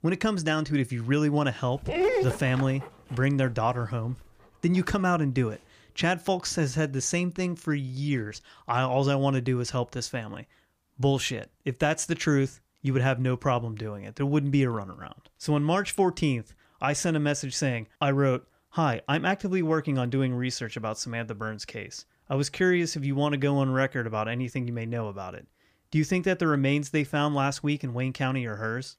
when it comes down to it, if you really want to help the family bring their daughter home, then you come out and do it. Chad Folks has had the same thing for years. I, all I want to do is help this family. bullshit. If that's the truth, you would have no problem doing it. There wouldn't be a runaround. so on March fourteenth, I sent a message saying I wrote. Hi, I'm actively working on doing research about Samantha Burns' case. I was curious if you want to go on record about anything you may know about it. Do you think that the remains they found last week in Wayne County are hers?